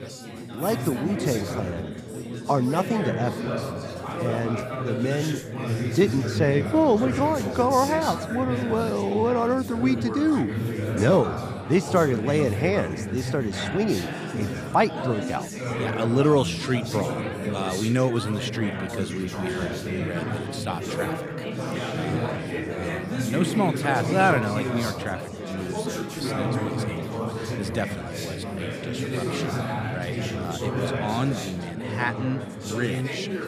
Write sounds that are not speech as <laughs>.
like the Wu Tang Clan, are nothing to f with. And the men didn't say, "Oh my God, you got our hats! What? Are, uh, what on earth are we to do?" No, they started laying hands. They started swinging. A fight broke out. Yeah, a literal street brawl. Uh, we know it was in the street because we we heard we read that it stopped traffic. Um, <laughs> You know, no small task. Well, I don't know. Like New York traffic moves at a, a snail's pace anyway, but this definitely was a disruption, right? Uh, it was on the Manhattan Bridge,